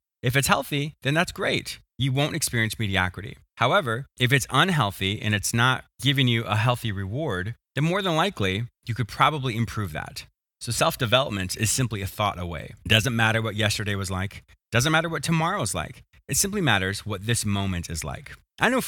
If it's healthy, then that's great. You won't experience mediocrity. However, if it's unhealthy and it's not giving you a healthy reward, then more than likely, you could probably improve that. So self-development is simply a thought away. It doesn't matter what yesterday was like. It doesn't matter what tomorrow's like. It simply matters what this moment is like. I know